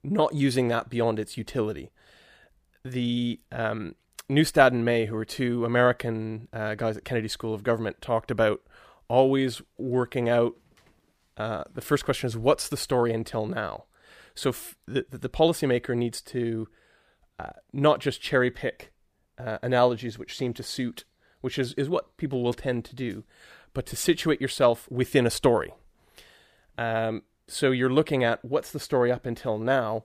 not using that beyond its utility. The um, Neustadt and May, who are two American uh, guys at Kennedy School of Government, talked about always working out... Uh, the first question is, what's the story until now? So f- the the policymaker needs to uh, not just cherry pick uh, analogies which seem to suit, which is, is what people will tend to do, but to situate yourself within a story. Um, so you're looking at what's the story up until now,